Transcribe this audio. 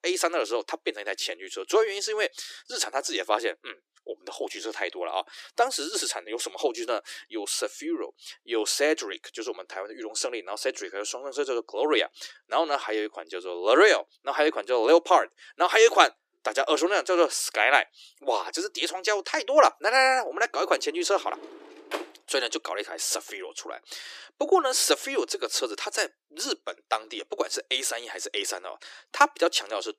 A 三二的时候，它变成一台前驱车。主要原因是因为日产它自己也发现，嗯，我们的后驱车太多了啊。当时日时产的有什么后驱车呢？有 s p h i r o 有 Cedric，就是我们台湾的玉龙胜利，然后 Cedric 还有双生车叫做 Gloria，然后呢还有一款叫做 l o r e a l 然后还有一款叫 l i p a r d 然后还有一款大家耳熟能详叫做 Skyline。哇，就是叠床家务太多了，来,来来来，我们来搞一款前驱车好了。所以呢，就搞了一台 s e f i o 出来。不过呢 s e f i o 这个车子，它在日本当地啊，不管是 A 三一还是 A 三二，它比较强调是